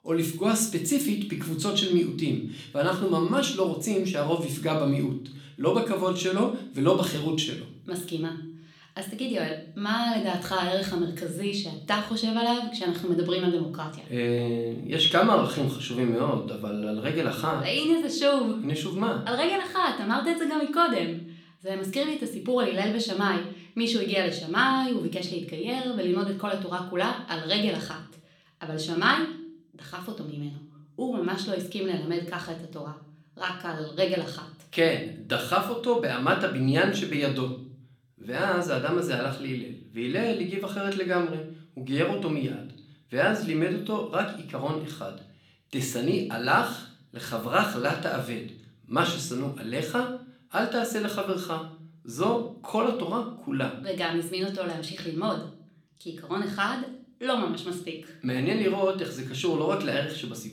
או לפגוע ספציפית בקבוצות של מיעוטים, ואנחנו ממש לא רוצים שהרוב יפגע במיעוט, לא בכבוד שלו ולא בחירות שלו. מסכימה. אז תגיד, יואל, מה לדעתך הערך המרכזי שאתה חושב עליו כשאנחנו מדברים על דמוקרטיה? יש כמה ערכים חשובים מאוד, אבל על רגל אחת... הנה זה שוב. הנה שוב מה. על רגל אחת, אמרת את זה גם מקודם. זה מזכיר לי את הסיפור על הלל ושמאי. מישהו הגיע לשמאי ביקש להתגייר וללמוד את כל התורה כולה על רגל אחת. אבל שמאי דחף אותו ממנו. הוא ממש לא הסכים ללמד ככה את התורה, רק על רגל אחת. כן, דחף אותו באמת הבניין שבידו. ואז האדם הזה הלך להלל, והלל הגיב אחרת לגמרי. הוא גייר אותו מיד, ואז לימד אותו רק עיקרון אחד. תשנא עלך לחברך לה תעבד. מה ששנא עליך אל תעשה לחברך, זו כל התורה כולה. וגם הזמין אותו להמשיך ללמוד, כי עיקרון אחד לא ממש מספיק. מעניין לראות איך זה קשור לא רק לערך